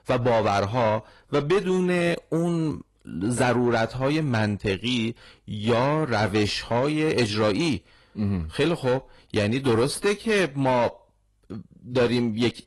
و باورها و بدون اون ضرورت‌های منطقی یا روش‌های اجرایی خیلی خب یعنی درسته که ما داریم